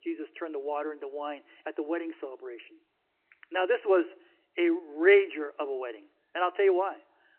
jesus turned the water into wine at the wedding celebration now this was a rager of a wedding and i'll tell you why